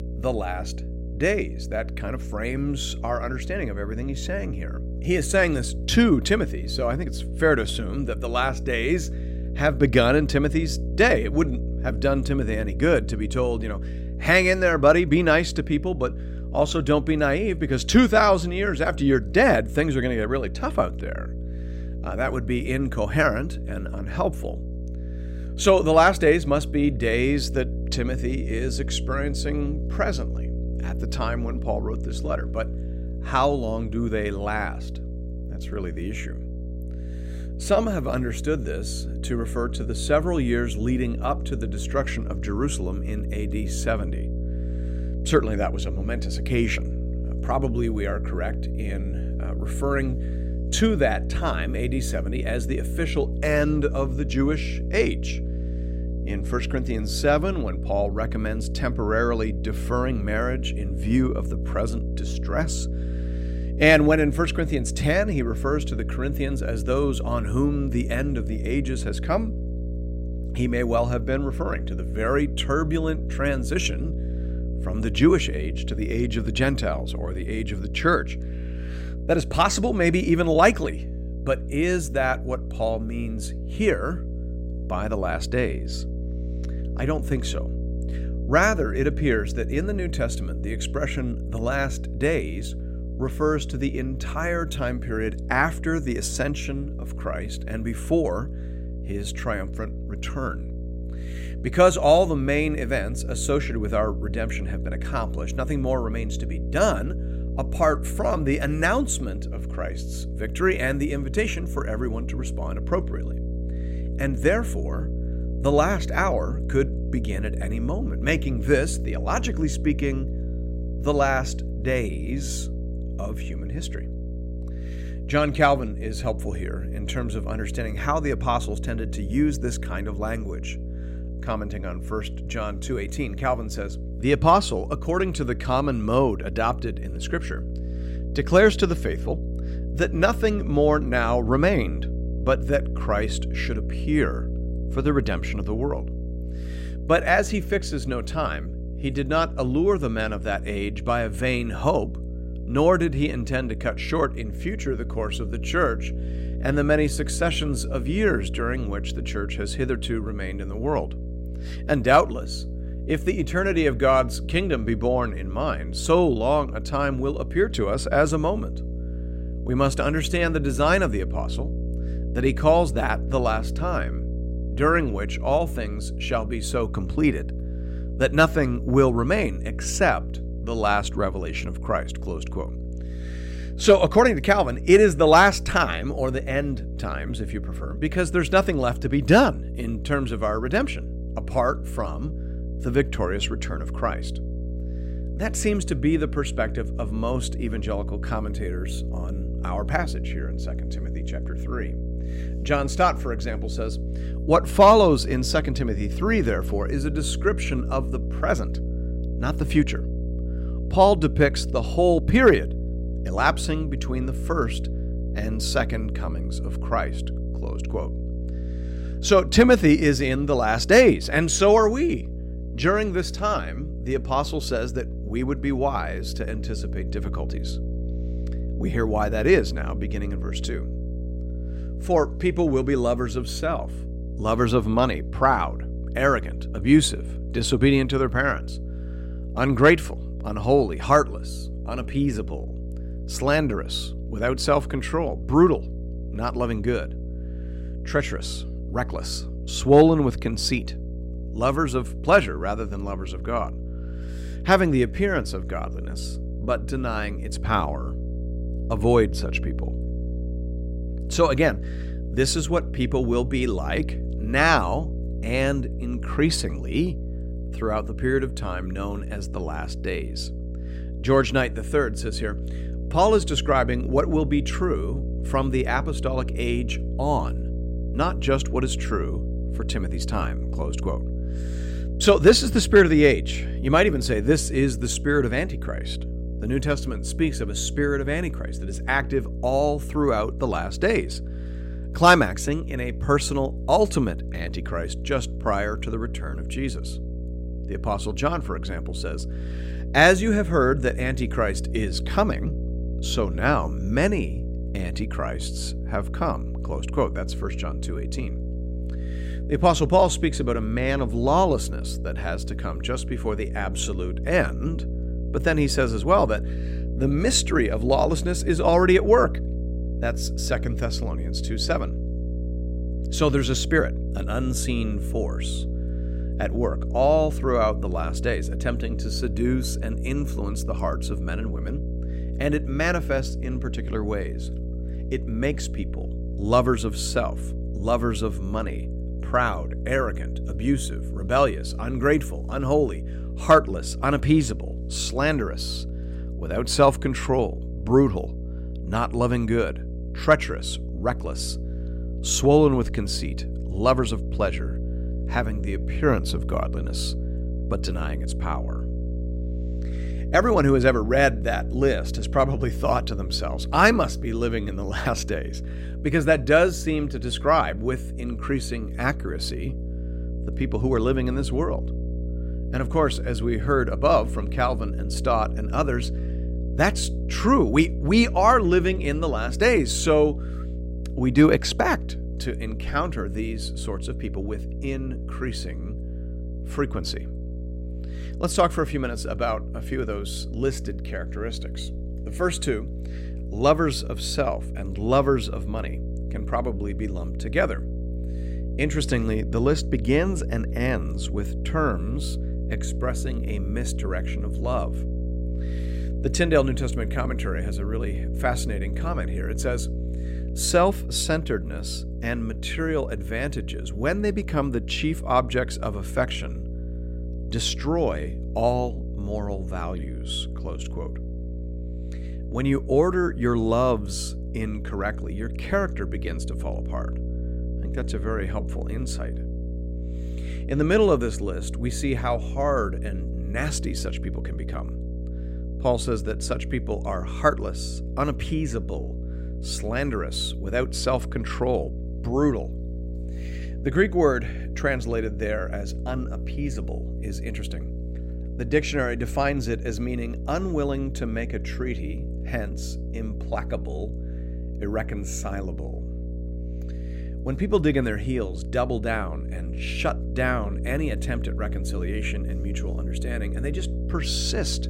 the last Days. That kind of frames our understanding of everything he's saying here. He is saying this to Timothy, so I think it's fair to assume that the last days have begun in Timothy's day. It wouldn't have done Timothy any good to be told, you know, hang in there, buddy, be nice to people, but also don't be naive because 2,000 years after you're dead, things are going to get really tough out there. Uh, that would be incoherent and unhelpful. So the last days must be days that Timothy is experiencing presently. At the time when Paul wrote this letter, but how long do they last? That's really the issue. Some have understood this to refer to the several years leading up to the destruction of Jerusalem in AD 70. Certainly, that was a momentous occasion. Uh, probably we are correct in uh, referring to that time, AD 70, as the official end of the Jewish age. In 1 Corinthians 7, when Paul recommends temporarily deferring marriage in view of the present distress, and when in 1 Corinthians 10 he refers to the Corinthians as those on whom the end of the ages has come, he may well have been referring to the very turbulent transition from the Jewish age to the age of the Gentiles or the age of the church. That is possible, maybe even likely, but is that what Paul means here by the last days? I don't think so. Rather, it appears that in the New Testament, the expression the last days refers to the entire time period after the ascension of Christ and before his triumphant return. Because all the main events associated with our redemption have been accomplished, nothing more remains to be done apart from the announcement of Christ's victory and the invitation for everyone to respond appropriately. And therefore, the last hour could begin at any moment making this theologically speaking the last days of human history john calvin is helpful here in terms of understanding how the apostles tended to use this kind of language commenting on 1 john 2:18 calvin says the apostle according to the common mode adopted in the scripture declares to the faithful that nothing more now remained but that christ should appear for the redemption of the world but as he fixes no time he did not allure the men of that age by a vain hope nor did he intend to cut short in future the course of the church and the many successions of years during which the church has hitherto remained in the world and doubtless if the eternity of god's kingdom be born in mind so long a time will appear to us as a moment we must understand the design of the apostle that he calls that the last time during which all things shall be so completed that nothing will remain except the last revelation of christ quote. so according to calvin it is the last time or the end times if you prefer because there's nothing left to be done in terms of our redemption apart from the victorious return of christ that seems to be the perspective of most evangelical commentators on our passage here in 2 timothy chapter 3 John Stott, for example, says, What follows in 2 Timothy 3, therefore, is a description of the present, not the future. Paul depicts the whole period elapsing between the first and second comings of Christ. Quote. So Timothy is in the last days, and so are we. During this time, the apostle says that we would be wise to anticipate difficulties. We hear why that is now, beginning in verse 2. For people will be lovers of self, lovers of money, proud, arrogant, abusive, disobedient to their parents, ungrateful, unholy, heartless, unappeasable, slanderous, without self control, brutal, not loving good, treacherous, reckless, swollen with conceit, lovers of pleasure rather than lovers of God, having the appearance of godliness, but denying its power. Avoid such people. So again, this is what people will be like now and increasingly throughout the period of time known as the last days. George Knight III says here Paul is describing what will be true from the apostolic age on, not just what is true for Timothy's time. Closed quote. So this is the spirit of the age. You might even say this is the spirit of Antichrist. The New Testament speaks of a spirit of antichrist that is active all throughout the last days, climaxing in a personal ultimate antichrist just prior to the return of Jesus. The apostle John, for example, says, "As you have heard that antichrist is coming, so now many antichrists have come." (closed quote) That's 1 John 2:18. The apostle Paul speaks about a man of lawlessness that has to come just before the absolute end. But then he says as well that the mystery of lawlessness is already at work. That's 2 Thessalonians 2 7. So there's a spirit, an unseen force, at work all throughout the last days, attempting to seduce and influence the hearts of men and women. And it manifests in particular ways. It makes people, lovers of self, lovers of money, proud, arrogant, abusive, rebellious, ungrateful, unholy. Heartless, unappeasable, slanderous, without self control, brutal, not loving good, treacherous, reckless, swollen with conceit, lovers of pleasure, having the appearance of godliness, but denying its power. Everyone who has ever read that list has probably thought to themselves, I must be living in the last days, because that does seem to describe, with increasing accuracy, the people who are living in this world. And of course, as we heard above from Calvin and Stott and others, that's true. We, we are living in the last days, so we do expect to encounter these sorts of people with increasing frequency. Let's talk for a few minutes about a few of those listed characteristics. The first two, lovers of self and lovers of money, can probably be lumped together. Interestingly, the list begins and ends with terms. Expressing a misdirection of love. The Tyndale New Testament commentary has a really fascinating comment here. It says, Self centeredness and material advantages, when they become the chief objects of affection, destroy all moral values. Closed quote. When you order your loves incorrectly, your character begins to fall apart. I think that's a very helpful insight. In the middle of this list, we see how hard and nasty such people can become. Paul says that such people are heartless, unappeasable, slanderous, without self control, brutal. The Greek word translated there as unappeasable is interesting. The dictionary defines it as meaning unwilling to make a treaty, hence, implacable, irreconcilable. When people dig in their heels, double down, and shut down any attempt at reconciliation and mutual understanding, and they just persist